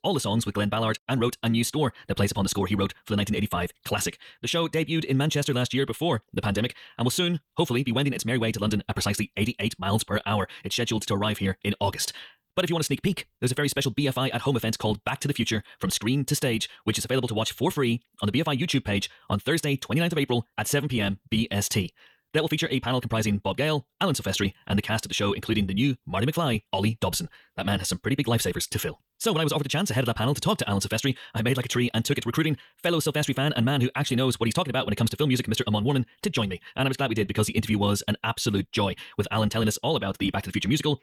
all the songs with Glenn Ballard and wrote a new score that plays upon the score he wrote for the 1985 classic. The show debuted in Manchester last year before the pandemic and will soon. Hopefully, be wending its merry way to London at precisely eighty-eight miles per hour. It's scheduled to arrive here in August. But if you want a sneak peek, there's a very special BFI at Home event called "Back to the Future: From Screen to Stage," which is available to watch for free on the BFI YouTube page on Thursday, 29th of April at 7 p.m. BST. That will feature a panel comprising Bob Gale, Alan Silvestri. And the cast of the show, including the new Marty McFly, Ollie Dobson. That man has some pretty big lifesavers to fill. So, when I was offered the chance ahead of that panel to talk to Alan Silvestri, I made like a tree and took it, recruiting fellow Silvestri fan and man who actually knows what he's talking about when it comes to film music, Mr. Amon Warman, to join me. And I was glad we did because the interview was an absolute joy, with Alan telling us all about the Back to the Future musical.